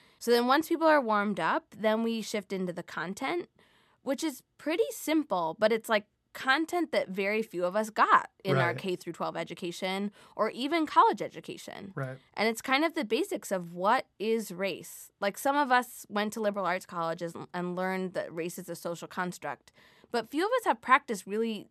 so then once people are warmed up then we shift into the content which is pretty simple but it's like content that very few of us got in right. our K through twelve education or even college education. Right. And it's kind of the basics of what is race. Like some of us went to liberal arts colleges and learned that race is a social construct, but few of us have practiced really